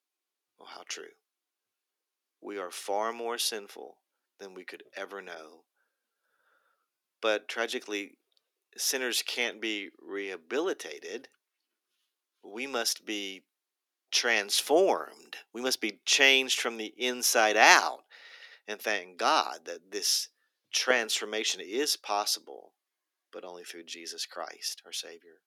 Well, how true. We are far more sinful than we could ever know. But tragically, sinners can't be rehabilitated. We must be transformed. We must be changed from the inside out. And thank God that this transformation is possible, but only through Jesus Christ, our Savior.